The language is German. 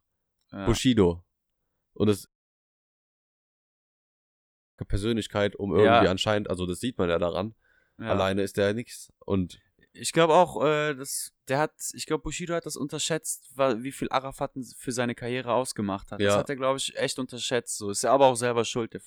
ja. Bushido. Und das starke Persönlichkeit, um irgendwie ja. anscheinend. Also das sieht man ja daran. Ja. Alleine ist der ja nix. und Ich glaube auch, äh, dass der hat, ich glaube, Bushido hat das unterschätzt, weil, wie viel Arafat für seine Karriere ausgemacht hat. Ja. Das hat er, glaube ich, echt unterschätzt. So. Ist ja aber auch selber schuld, der